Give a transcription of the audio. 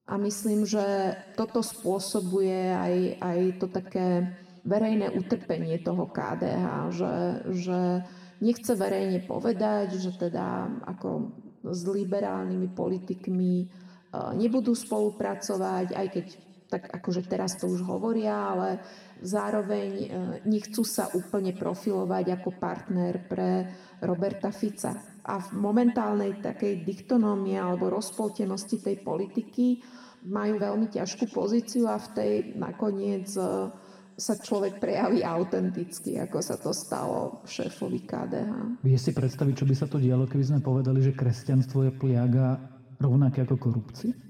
A myslím, že... Toto spôsobuje aj, aj to také verejné utrpenie toho KDH, že, že nechce verejne povedať, že teda ako s liberálnymi politikmi nebudú spolupracovať, aj keď tak akože teraz to už hovoria, ale zároveň nechcú sa úplne profilovať ako partner pre Roberta Fica a v momentálnej takej dichtonómie alebo rozpoltenosti tej politiky majú veľmi ťažkú pozíciu a v tej nakoniec sa človek prejaví autenticky, ako sa to stalo šéfovi KDH. Vie si predstaviť, čo by sa to dialo, keby sme povedali, že kresťanstvo je pliaga rovnaké ako korupcia?